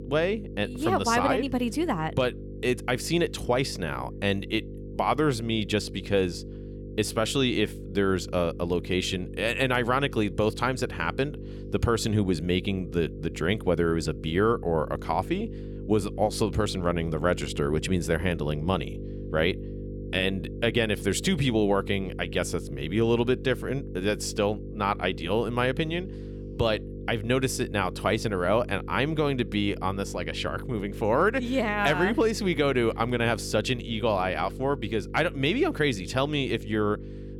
way. And yeah, from the why side. would anybody do that? But it's I've seen it twice now, and it bothers me just because, especially if there's a, a location. And, and ironically, both times it happened, the person who was making the the drink, whether it was a beer or a coffee was also the person running the register which means they're handling money right and again if there's two people working i guess that's maybe a little bit different that's still not ideal in my opinion but i've noticed it now twice in a row and i'm going to be on this like a shark moving forward yeah every place we go to i'm going to have such an eagle eye out for because i don't, maybe i'm crazy tell me if you're